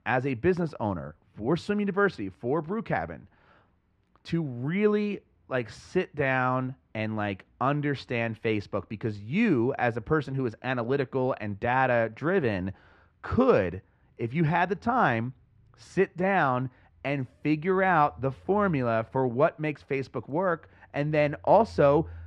as a business owner for swim university for brew cabin to really like sit down and like understand facebook because you as a person who is analytical and data driven could if you had the time sit down and figure out the formula for what makes facebook work and then also